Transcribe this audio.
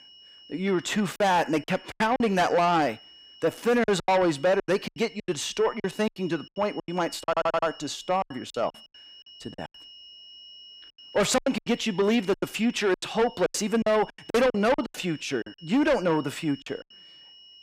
that you were too fat, and they kept pounding that lie, that thinner is always better, they could get you to distort your thinking to the point where you might start to starve yourself to death. Or if someone could get you to believe that the future is hopeless, even though they don't know the future, you don't know the future,